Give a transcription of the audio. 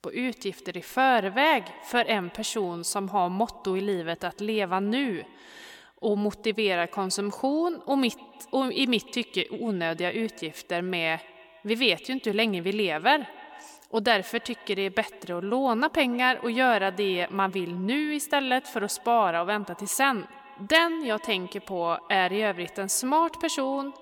och utgifter i förväg för en person som har motto i livet att leva nu och motivera konsumtion och, mitt, och i mitt tycke onödiga utgifter med Vi vet ju inte hur länge vi lever och därför tycker det är bättre att låna pengar och göra det man vill nu istället för att spara och vänta till sen. Den jag tänker på är i övrigt en smart person